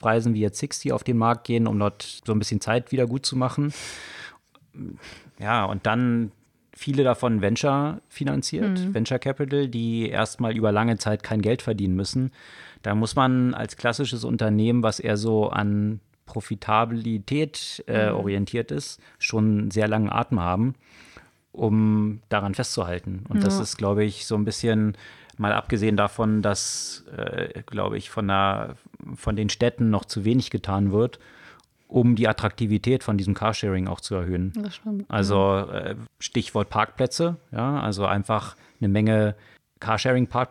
wie jetzt 60 auf den Markt gehen, um dort so ein bisschen Zeit wieder gut zu machen. Ja, und dann Viele davon Venture finanziert, mhm. Venture Capital, die erstmal über lange Zeit kein Geld verdienen müssen. Da muss man als klassisches Unternehmen, was eher so an Profitabilität äh, mhm. orientiert ist, schon sehr langen Atem haben, um daran festzuhalten. Und das mhm. ist, glaube ich, so ein bisschen mal abgesehen davon, dass, äh, glaube ich, von, der, von den Städten noch zu wenig getan wird um die Attraktivität von diesem Carsharing auch zu erhöhen. Das also Stichwort Parkplätze, ja, also einfach eine Menge